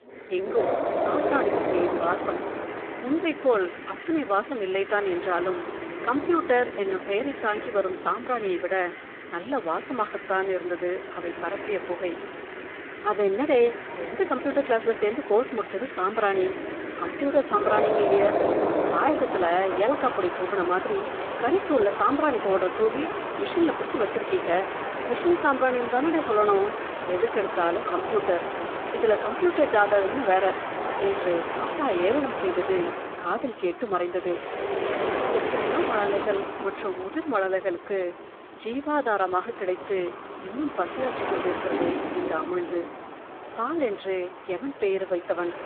எங்கும் சாம்பிராணி புகையின் வாசம் முன்பை போல் அத்தனை வாசம் இல்லைதான் என்றாலும் கம்ப்யூட்டர் என்னும் பெயரை தாங்கி வரும் சாம்பிராணியை விட நல்ல வாசமாகத்தான் இருந்தது அவை பரப்பிய புகை அது என்னடே எந்த கம்ப்யூட்டர் கிளாஸில் சேர்ந்து கோர்ஸ் முடித்தது சாம்பிராணி கம்ப்யூட்டர் சாம்பிராணிங்கய்ய பாயசத்தில் ஏலக்காய் பொடி தூவின மாதிரி கரித்தூளில் சாம்பிராணி பவுடர் தூவி மிஷினில் பிடிச்சி வச்சிருக்கீங்க மிஷின் சாம்பிராணின்னு தானடே சொல்லணும் எடுத்தாலும் கம்ப்யூட்டர் இதில் கம்ப்யூட்டர் ஜாதகம்னு வேற என்று அப்பா ஏளனம் செய்தது காதில் கேட்டு மறைந்தது எத்தனையோ மழலைகள் மற்றும் முதிர் மலலைகளுக்கு ஜீவாதாரமாக கிடைத்து இன்னும் பசியாற்றி கொண்டிருக்கிறது இந்த அமுழ்து பால் என்று எவன் பெயர் வைத்தவன்